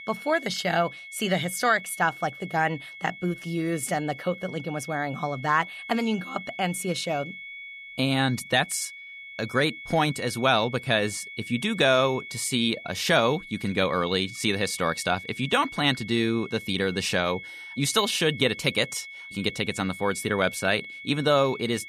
Before the show, see the historic stuff like the gun that Booth used and the coat that Lincoln was wearing, all of that. And then you can go up and see a show. And that's a great point as well because if you do go to see a show, you can go early, see the historic stuff. If you don't plan to do the theater, the show, you still should get a ticket. You can get tickets on the Ford's Theater website, even though it is